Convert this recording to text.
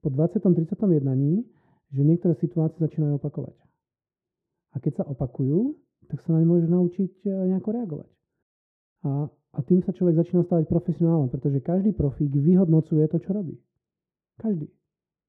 po 20. 30. jednaní, že niektoré situácie začínajú opakovať. A keď sa opakujú, tak sa na ne môžeš naučiť nejako reagovať. A, a tým sa človek začína stávať profesionálom, pretože každý profík vyhodnocuje to, čo robí. Každý.